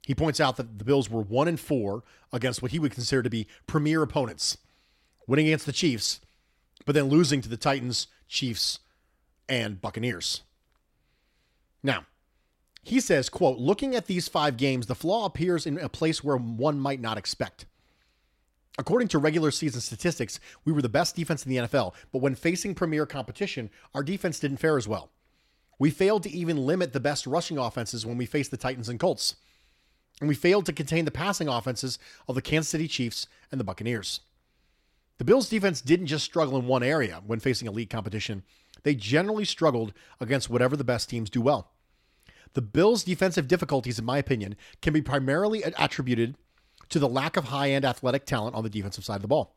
He points out that the Bills were one and four against what he would consider to be premier opponents, winning against the Chiefs. But then losing to the Titans, Chiefs, and Buccaneers. Now, he says, quote, looking at these five games, the flaw appears in a place where one might not expect. According to regular season statistics, we were the best defense in the NFL, but when facing premier competition, our defense didn't fare as well. We failed to even limit the best rushing offenses when we faced the Titans and Colts. And we failed to contain the passing offenses of the Kansas City Chiefs and the Buccaneers. The Bills' defense didn't just struggle in one area when facing elite competition. They generally struggled against whatever the best teams do well. The Bills' defensive difficulties, in my opinion, can be primarily attributed to the lack of high end athletic talent on the defensive side of the ball.